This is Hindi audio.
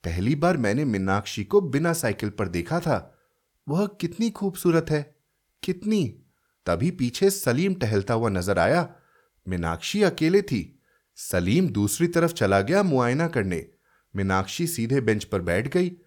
पहली बार मैंने मीनाक्षी को बिना साइकिल पर देखा था वह कितनी खूबसूरत है कितनी तभी पीछे सलीम टहलता हुआ नजर आया मीनाक्षी अकेले थी सलीम दूसरी तरफ चला गया मुआयना करने मीनाक्षी सीधे बेंच पर बैठ गई